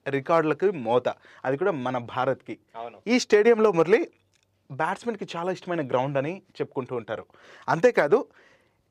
రికార్డులకు మోత అది కూడా మన భారత్కి ఈ స్టేడియంలో మురళి బ్యాట్స్మెన్కి చాలా ఇష్టమైన గ్రౌండ్ అని చెప్పుకుంటూ ఉంటారు అంతేకాదు